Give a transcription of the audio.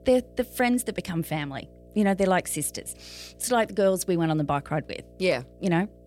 they're the friends that become family. You know, they're like sisters. It's like the girls we went on the bike ride with. Yeah. You know,